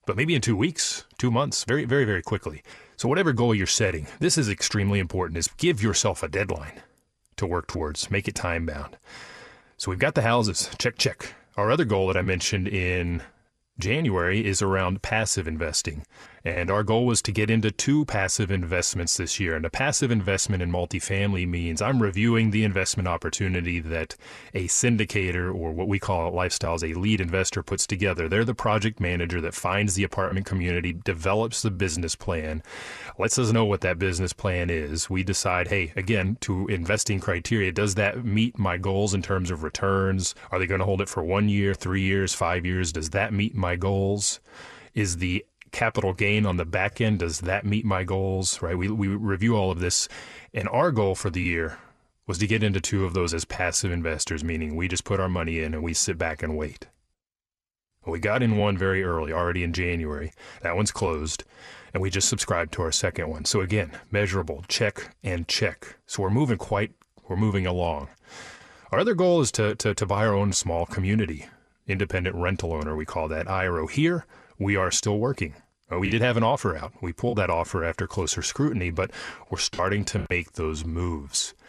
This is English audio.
but maybe in two weeks two months very very very quickly so whatever goal you're setting this is extremely important is give yourself a deadline to work towards make it time bound so we've got the houses check check our other goal that i mentioned in january is around passive investing and our goal was to get into two passive investments this year. And a passive investment in multifamily means I'm reviewing the investment opportunity that a syndicator or what we call lifestyles, a lead investor puts together. They're the project manager that finds the apartment community, develops the business plan, lets us know what that business plan is. We decide, hey, again, to investing criteria, does that meet my goals in terms of returns? Are they going to hold it for one year, three years, five years? Does that meet my goals? Is the capital gain on the back end does that meet my goals right we, we review all of this and our goal for the year was to get into two of those as passive investors meaning we just put our money in and we sit back and wait well, we got in one very early already in january that one's closed and we just subscribed to our second one so again measurable check and check so we're moving quite we're moving along our other goal is to to, to buy our own small community independent rental owner we call that iro here we are still working well, we did have an offer out we pulled that offer after closer scrutiny but we're starting to make those moves